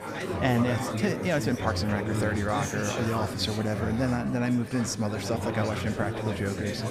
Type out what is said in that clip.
and it's t- you know it's been Parks and Rec or Thirty Rock or, or The Office or whatever, and then I, then I moved into some other stuff like I watched Impractical Jokers.